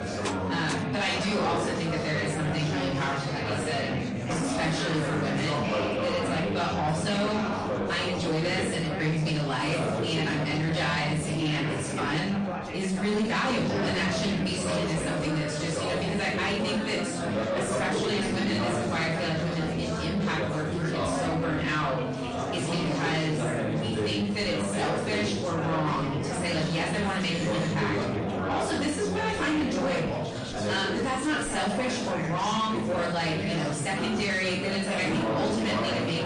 um but I do also think that there is something really powerful to be said especially for women that it's like but also I enjoy this and it brings me to life, and I'm energized and it's fun, is really valuable. And that shouldn't be seen as something that's just, you know, because I, I think that's especially as women, and this is why I feel like women in impact work can get so burnt out is because we think that it's selfish or wrong to say, like, yes, I wanna make an impact. Also, this is what I find enjoyable, um, that that's not selfish or wrong or like, you know, secondary, that it's like, I think ultimately to